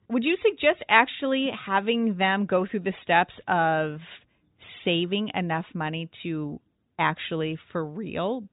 Would you suggest actually having them go through the steps of saving enough money to actually for real